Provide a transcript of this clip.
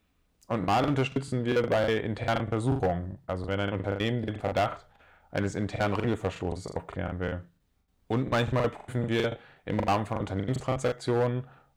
Und mal unterstützen wir bei internen Untersuchungen, also wenn ein Unternehmen den Verdacht eines internen Regelverstoßes aufklären will. Und manchmal prüfen wir im Rahmen von Unternehmenstransaktionen,